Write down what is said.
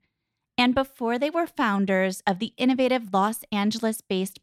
and before they were founders of the innovative Los Angeles-based